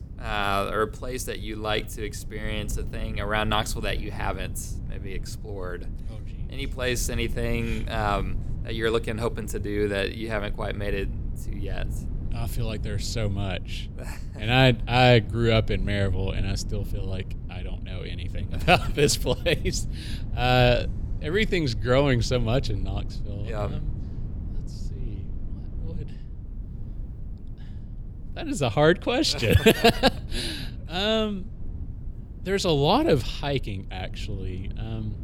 uh, or place that you like to experience a thing around knoxville that you haven't maybe explored Oh geez. any place anything um, that you're looking hoping to do that you haven't quite made it to yet i feel like there's so much and I, I grew up in maryville and i still feel like i don't know anything about this place uh, everything's growing so much in knoxville yeah. um, let's see what would that is a hard question. um, there's a lot of hiking, actually, um,